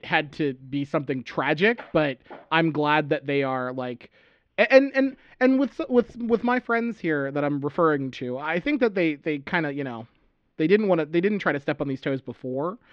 had to be something tragic, but I'm glad that they are like and and and with with with my friends here that I'm referring to, I think that they they kind of you know, they didn't want to. They didn't try to step on these toes before.